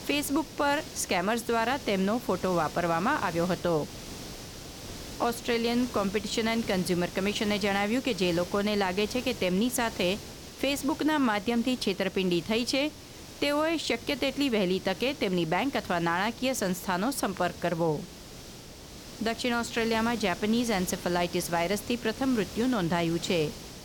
Facebook પર scammers દ્વારા તેમનો ફોટો વાપરવામાં આવ્યો હતો ઓસ્ટ્રેલિયન કોમ્પિટિશન એન્ડ કન્ઝ્યુમર કમિશને જણાવ્યું કે જે લોકોને લાગે છે કે તેમની સાથે ફેસબુકના માધ્યમથી છેતરપિંડી થઈ છે તેઓએ શક્ય તેટલી વહેલી તકે તેમની બેંક અથવા નાણાકીય સંસ્થાનો સંપર્ક કરવો દક્ષિણ ઓસ્ટ્રેલિયામાં જાપાનીઝ એન્સેફલાઇટીસ વાયરસથી પ્રથમ મૃત્યુ નોંધાયું છે